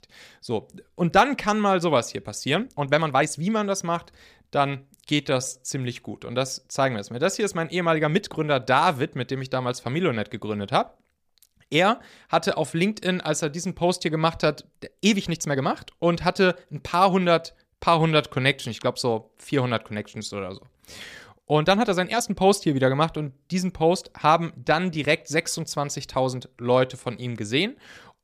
So, und dann kann mal sowas hier passieren. Und wenn man weiß, wie man das macht, dann geht das ziemlich gut. Und das zeigen wir jetzt mal. Das hier ist mein ehemaliger Mitgründer David, mit dem ich damals Familionet gegründet habe. Er hatte auf LinkedIn, als er diesen Post hier gemacht hat, ewig nichts mehr gemacht und hatte ein paar hundert, paar hundert Connections. Ich glaube so 400 Connections oder so. Und dann hat er seinen ersten Post hier wieder gemacht und diesen Post haben dann direkt 26.000 Leute von ihm gesehen.